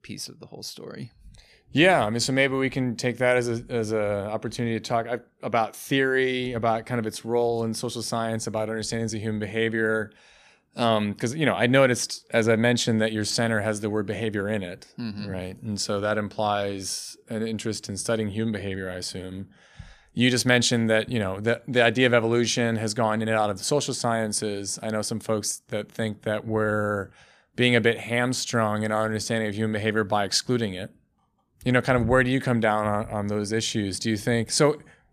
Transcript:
piece of the whole story. Yeah, I mean, so maybe we can take that as an as a opportunity to talk about theory, about kind of its role in social science, about understandings of human behavior. Because, um, you know, I noticed, as I mentioned, that your center has the word behavior in it, mm-hmm. right? And so that implies an interest in studying human behavior, I assume. You just mentioned that, you know, the, the idea of evolution has gone in and out of the social sciences. I know some folks that think that we're being a bit hamstrung in our understanding of human behavior by excluding it. You know, kind of where do you come down on, on those issues, do you think? So